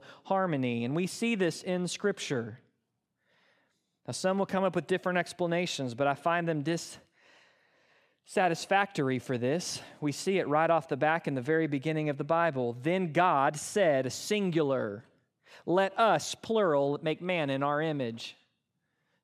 harmony. And we see this in Scripture. Now, some will come up with different explanations, but I find them dissatisfactory for this. We see it right off the back in the very beginning of the Bible. Then God said, singular, let us, plural, make man in our image.